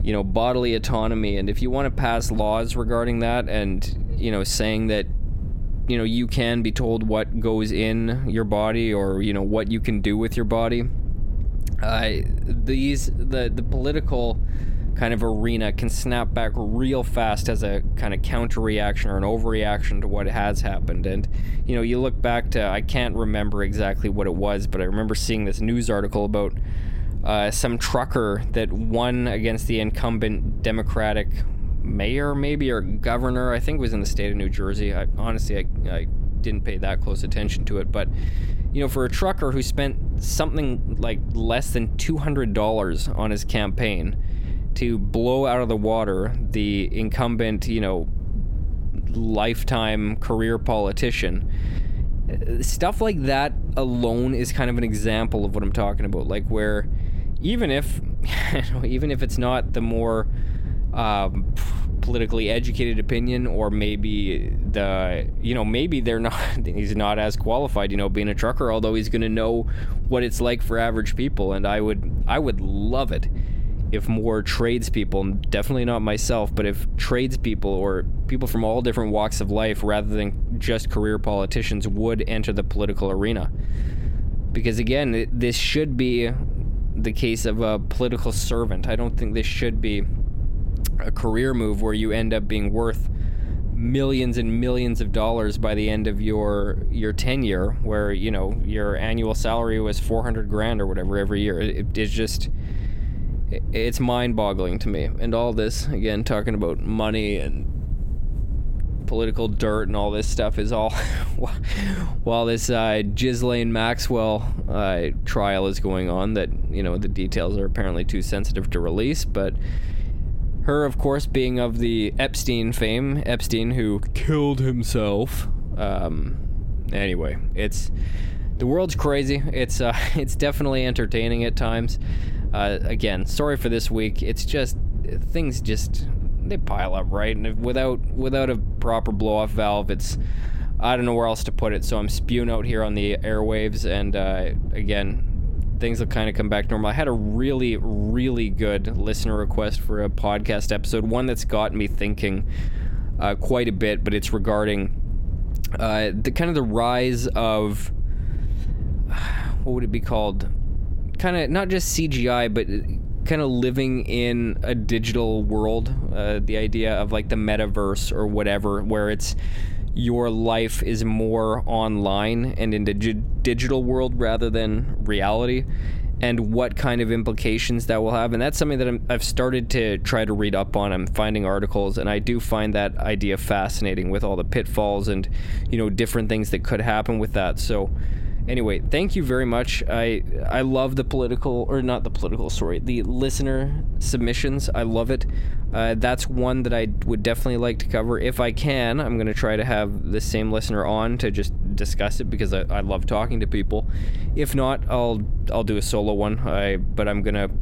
you know bodily autonomy, and if you want to pass laws regarding that, and you know saying that, you know you can be told what goes in your body or you know what you can do with your body, uh, these the the political kind of arena can snap back real fast as a kind of counter reaction or an overreaction to what has happened. And you know you look back to I can't remember exactly what it was, but I remember seeing this news article about. Uh, some trucker that won against the incumbent Democratic mayor, maybe, or governor, I think it was in the state of New Jersey. I, honestly, I, I didn't pay that close attention to it. But, you know, for a trucker who spent something like less than $200 on his campaign to blow out of the water the incumbent, you know, lifetime career politician, stuff like that alone is kind of an example of what I'm talking about. Like where... Even if, even if it's not the more um, politically educated opinion, or maybe the you know maybe they're not he's not as qualified you know being a trucker. Although he's going to know what it's like for average people, and I would I would love it if more tradespeople, definitely not myself, but if tradespeople or people from all different walks of life, rather than just career politicians, would enter the political arena, because again, this should be the case of a political servant i don't think this should be a career move where you end up being worth millions and millions of dollars by the end of your your tenure where you know your annual salary was 400 grand or whatever every year it is just it's mind boggling to me and all this again talking about money and Political dirt and all this stuff is all while this, uh, Ghislaine Maxwell, uh, trial is going on. That you know, the details are apparently too sensitive to release. But her, of course, being of the Epstein fame, Epstein, who killed himself, um, anyway, it's the world's crazy, it's uh, it's definitely entertaining at times. Uh, again, sorry for this week, it's just things just they pile up right and if, without without a proper blow-off valve it's i don't know where else to put it so i'm spewing out here on the airwaves and uh, again things will kind of come back normal i had a really really good listener request for a podcast episode one that's got me thinking uh, quite a bit but it's regarding uh, the kind of the rise of uh, what would it be called kind of not just cgi but kind of living in a digital world uh, the idea of like the metaverse or whatever where it's your life is more online and in the dig- digital world rather than reality and what kind of implications that will have and that's something that I'm, I've started to try to read up on I'm finding articles and I do find that idea fascinating with all the pitfalls and you know different things that could happen with that so anyway thank you very much i I love the political or not the political story the listener submissions i love it uh, that's one that i would definitely like to cover if i can i'm going to try to have the same listener on to just discuss it because i, I love talking to people if not i'll, I'll do a solo one I, but i'm going to